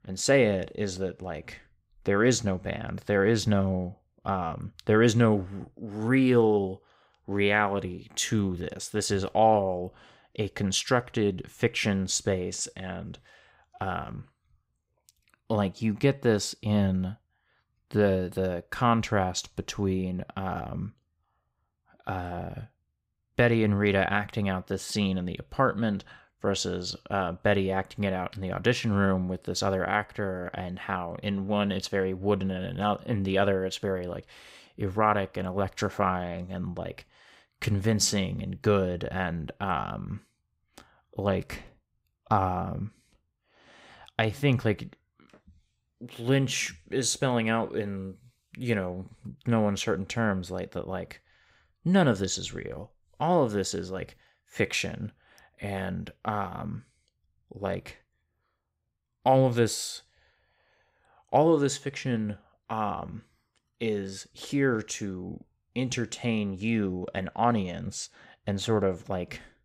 and say it is that like there is no band there is no um there is no r- real reality to this this is all a constructed fiction space and um like you get this in the, the contrast between um, uh, Betty and Rita acting out this scene in the apartment versus uh, Betty acting it out in the audition room with this other actor, and how in one it's very wooden and in the other it's very like erotic and electrifying and like convincing and good and um, like um, I think like lynch is spelling out in you know no uncertain terms like that like none of this is real all of this is like fiction and um like all of this all of this fiction um is here to entertain you an audience and sort of like